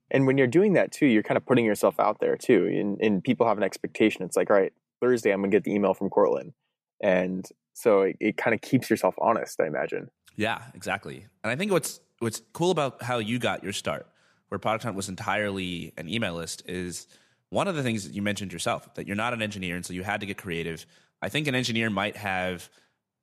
And when you're doing that too, you're kind of putting yourself out there too. And, and people have an expectation. It's like, all right, Thursday I'm going to get the email from Cortland. And so it, it kind of keeps yourself honest, I imagine. Yeah, exactly. And I think what's what's cool about how you got your start. Where Product Hunt was entirely an email list is one of the things that you mentioned yourself, that you're not an engineer, and so you had to get creative. I think an engineer might have